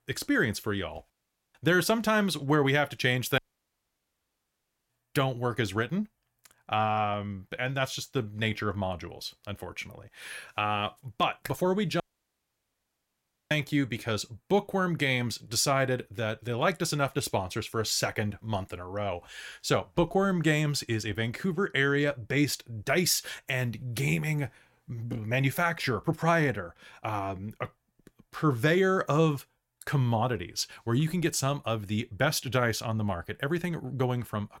experience for y'all but there are sometimes where we have to change things don't work as written um and that's just the nature of modules unfortunately uh, but before we jump thank you because bookworm games decided that they liked us enough to sponsor us for a second month in a row so bookworm games is a vancouver area based dice and gaming manufacturer proprietor um, a purveyor of commodities where you can get some of the best dice on the market everything going from